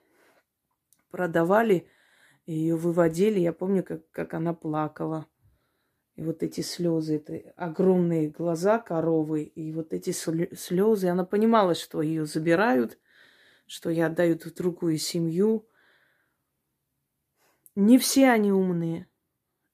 продавали, ее выводили. Я помню, как, как она плакала. И вот эти слезы, огромные глаза, коровы, и вот эти слезы, она понимала, что ее забирают, что ей отдают в другую семью. Не все они умные,